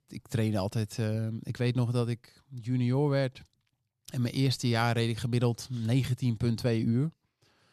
ik train altijd. Uh, ik weet nog dat ik junior werd en mijn eerste jaar reed ik gemiddeld 19,2 uur